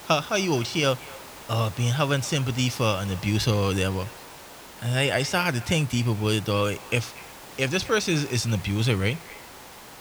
huh, how you out here uh being having sympathy for an abuser or whatever. And I I started to think deeper about it though, if if this person is, is an abuser, right?